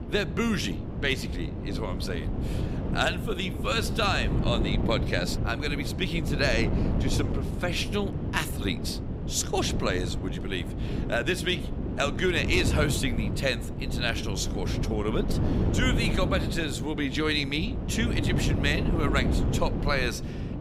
They're bougie, basically, is what I'm saying. And for the first time on the podcast, I'm going to be speaking today to some professional athletes, squash players, would you believe? Uh, this week, El Guna is hosting the 10th International Squash Tournament. Two of the competitors will be joining me, two Egyptian men who are ranked top players